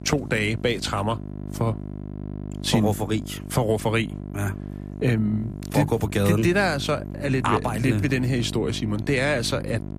to dage bag trammer for... For sin, rufori. For råferi. Ja. Øhm, det, for at gå på gaden. Det, det der så er, altså er lidt, ved, lidt ved den her historie, Simon, det er altså, at